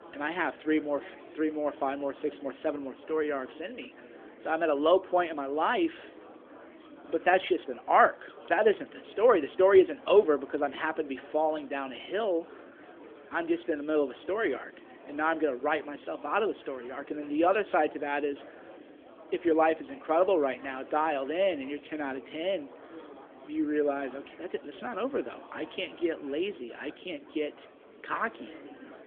and i have 3 more 3 more 5 more 6 more 7 more story arcs in me. So i'm at a low point in my life, but that's just an arc. That isn't the story. The story isn't over because i'm happen to be falling down a hill. I'm just in the middle of a story arc. And now i'm going to write myself out of the story arc. And then the other side to that is if your life is incredible right now, dialed in and you're 10 out of 10, you realize okay, that's not over though. I can't get lazy. I can't get cocky.